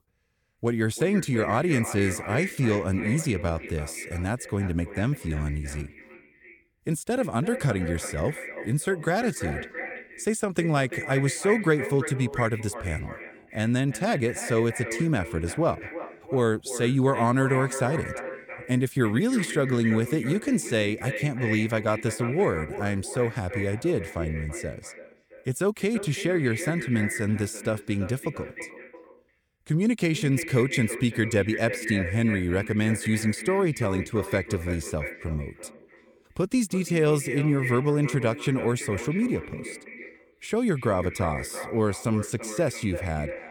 What you're saying to your audience is, I feel uneasy about this, and that's going to make them feel uneasy. Instead of undercutting yourself, insert gratitude. Say something like, I was so grateful to be part of this panel, and then tag it so it's a team effort as well. Or say you were honored or excited. And if you're really struggling with it, you can say, I can't believe I got this award. I am so happy I did, Feynman says. It's okay to share your sentiments and this stuff being difficult. Communications coach and speaker Debbie Epstein Henry recommends using storytelling to effectively self promote. Put these details in your verbal introduction or social media post. Show your gravitas or some success you've had,